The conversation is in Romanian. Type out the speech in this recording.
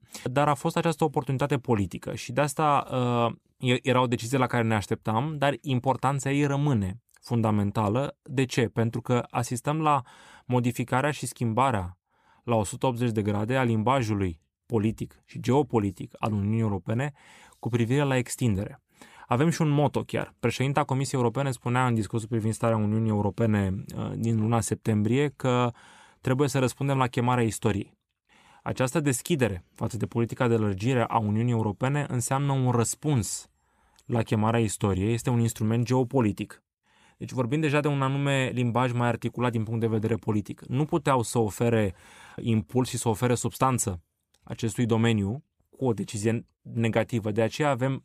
dar a fost această oportunitate politică și de asta uh, era o decizie la care ne așteptam, dar importanța ei rămâne fundamentală. De ce? Pentru că asistăm la modificarea și schimbarea la 180 de grade a limbajului politic și geopolitic al Uniunii Europene cu privire la extindere. Avem și un moto chiar. Președinta Comisiei Europene spunea în discursul privind starea Uniunii Europene din luna septembrie că trebuie să răspundem la chemarea istoriei. Această deschidere față de politica de lărgire a Uniunii Europene înseamnă un răspuns la chemarea istoriei. Este un instrument geopolitic deci vorbim deja de un anume limbaj mai articulat din punct de vedere politic. Nu puteau să ofere impuls și să ofere substanță acestui domeniu cu o decizie negativă. De aceea avem